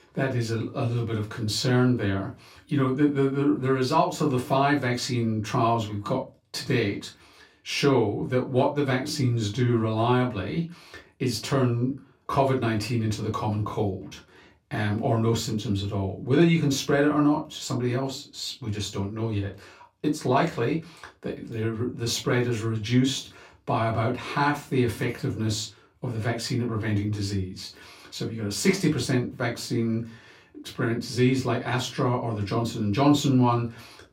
that is a, a little bit of concern there. You know, the, the the the results of the five vaccine trials we've got to date. Show that what the vaccines do reliably is turn COVID 19 into the common cold um, or no symptoms at all. Whether you can spread it or not to somebody else, we just don't know yet. It's likely that the, the spread is reduced by about half the effectiveness of the vaccine at preventing disease. So if you've got a 60% vaccine, experience disease like astra or the johnson and johnson one